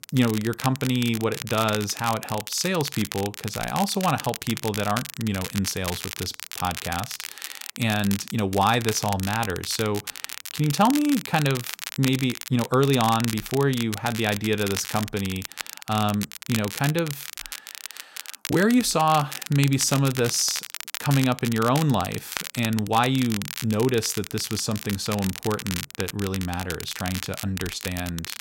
you know, your company, what it does, how it helps salespeople, because I also want to help people that aren't, you know, in sales with this podcast and, you know, why this all matters. So can you tell me kind of maybe, you know, early on before you had the idea to this company, um, you know, kind of where you saw maybe some of this coming up in your own life and why you noticed that this was something so important that really matters, trying to understand